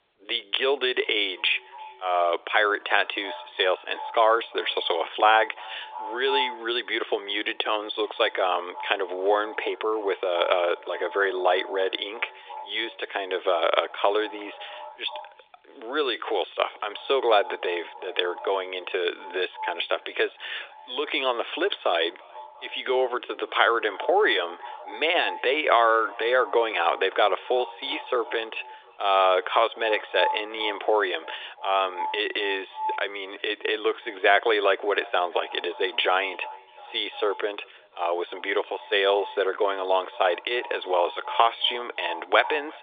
The Gilded Age uh pirate tattoos, sails, and scars. There's also a flag. Really, really beautiful muted tones. Looks like um kind of worn paper with a, a like a very light red ink used to kind of uh, uh color these just Really cool stuff. I'm so glad that they've that they're going into this kind of stuff because looking on the flip side, if you go over to the pirate Emporium, man, they are they are going out. They've got a full sea serpent uh, cosmetic set in the emporium. Um, it is, I mean, it it looks exactly like what it sounds like. It is a giant sea serpent. Uh, with some beautiful sails that are going alongside it, as well as a costume and weapons.